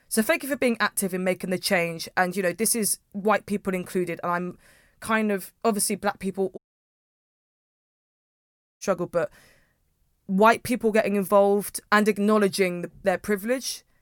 So, thank you for being active in making the change. And, you know, this is white people included. And I'm kind of obviously, black people struggle, but white people getting involved and acknowledging their privilege